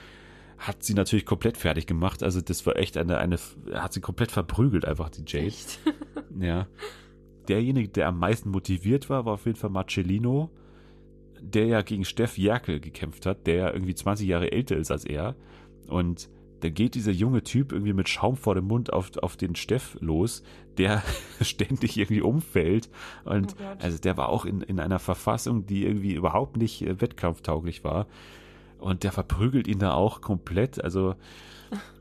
hat sie natürlich komplett fertig gemacht, also das war echt eine eine hat sie komplett verprügelt einfach die Jade. Echt? Ja. Derjenige, der am meisten motiviert war, war auf jeden Fall Marcellino der ja gegen Steff Jerkel gekämpft hat, der ja irgendwie 20 Jahre älter ist als er und da geht dieser junge Typ irgendwie mit Schaum vor dem Mund auf, auf den Steff los, der ständig irgendwie umfällt und oh also der war auch in, in einer Verfassung, die irgendwie überhaupt nicht wettkampftauglich war und der verprügelt ihn da auch komplett. Also,